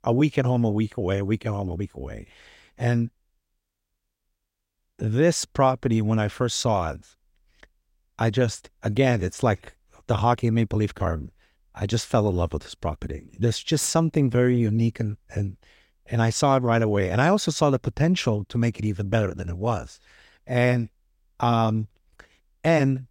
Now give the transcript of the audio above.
a week at home, a week away, a week at home, a week away. And this property when i first saw it i just again it's like the hockey and maple leaf card i just fell in love with this property there's just something very unique and, and and i saw it right away and i also saw the potential to make it even better than it was and um and